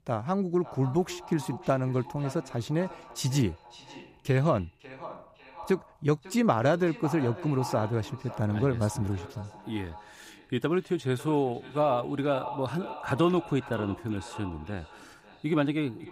한국을 굴복시킬 수 있다는 걸 통해서 자신의 지지, 개헌, 즉, 엮지 말아야 될 것을 역금으로써 아베가 실패했다는 걸 알겠습니다. 말씀드리고 싶습니다. 예. WTO 재소가 우리가 뭐 가둬놓고 있다는 라 표현을 쓰셨는데 이게 만약에